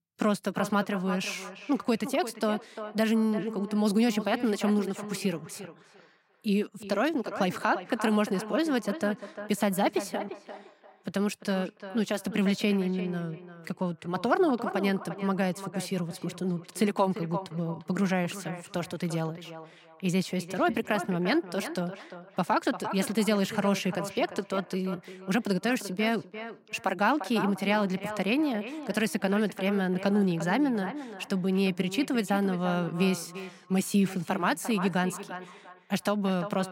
просто просматриваешь ну, какой-то текст, то даже ну, как будто мозгу не очень понятно, на чем нужно фокусироваться. И второй, ну, как лайфхак, который можно использовать, это писать записи, потому что, ну, часто привлечение именно какого-то моторного компонента помогает сфокусироваться, потому что, ну, ты целиком как будто бы погружаешься в то, что ты делаешь. И здесь еще есть второй прекрасный момент, то, что по факту, если ты делаешь хорошие конспекты, то ты уже подготовишь себе шпаргалки и материалы для повторения, которые сэкономят время накануне экзамена, чтобы не перечитывать заново весь массив информации гигантский, а чтобы